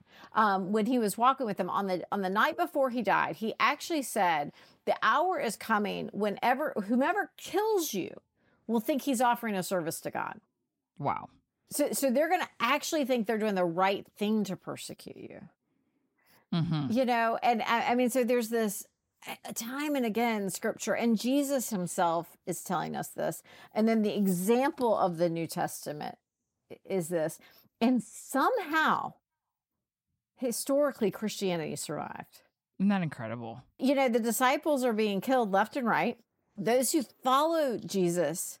um, when he was walking with them on the on the night before he died. He actually said, "The hour is coming whenever whomever kills you will think he's offering a service to God." Wow. So, so they're gonna actually think they're doing the right thing to persecute you, mm-hmm. you know? And I mean, so there's this time and again scripture, and Jesus himself is telling us this, and then the example of the New Testament is this and somehow historically christianity survived isn't that incredible you know the disciples are being killed left and right those who follow jesus